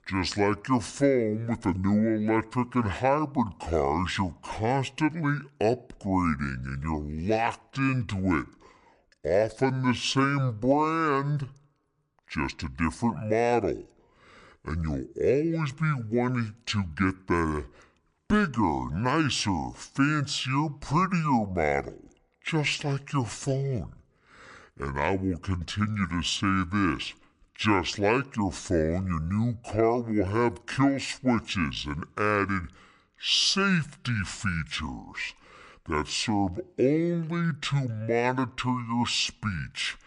just like your phone with the new electric and hybrid cars, you're constantly upgrading and you're locked into it. Often the same brand, just a different model. And you'll always be wanting to get the bigger, nicer, fancier, prettier model, just like your phone. And I will continue to say this. Just like your phone, your new car will have kill switches and added safety features that serve only to monitor your speech,